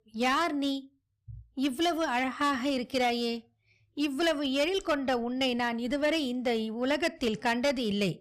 யார் நீ இவ்வளவு அழகாக இருக்கிறாயே இவ்வளவு எழில் கொண்ட உன்னை நான் இதுவரை இந்த உலகத்தில் கண்டது இல்லை